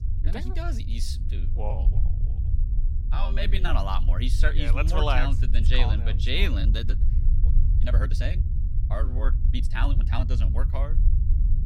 man, he does he dude? Whoa he, whoa whoa. Oh, maybe not a lot more. He's ser- yeah, he's let's more relax. talented than Jalen, but Jalen, that you never heard the saying, hard work beats talent when talent doesn't work hard.